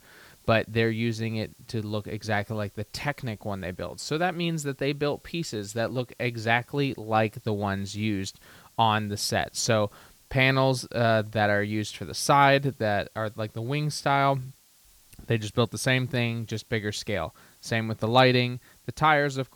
But they're using it to look exactly like the Technic one they built. So that means that they built pieces that look exactly like the ones used on the set. So panels uh, that are used for the side that are like the wing style, they just built the same thing, just bigger scale. Same with the lighting. The tires, of